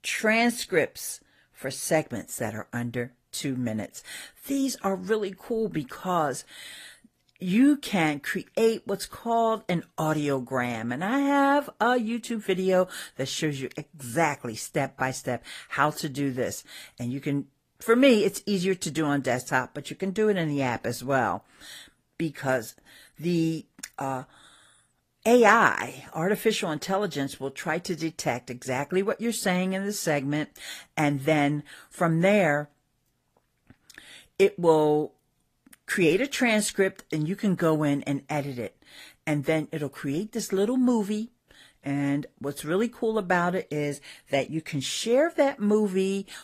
transcripts for segments that are under two minutes. These are really cool because. You can create what's called an audiogram. And I have a YouTube video that shows you exactly step by step how to do this. And you can, for me, it's easier to do on desktop, but you can do it in the app as well because the uh, AI, artificial intelligence will try to detect exactly what you're saying in the segment. And then from there, it will Create a transcript and you can go in and edit it. And then it'll create this little movie. And what's really cool about it is that you can share that movie